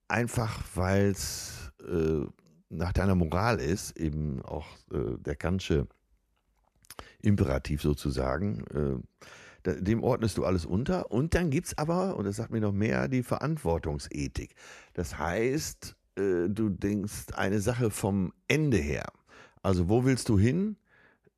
einfach weil es... Äh, nach deiner Moral ist eben auch äh, der Kantsche Imperativ sozusagen, äh, dem ordnest du alles unter. Und dann gibt es aber, und das sagt mir noch mehr, die Verantwortungsethik. Das heißt, äh, du denkst eine Sache vom Ende her. Also, wo willst du hin?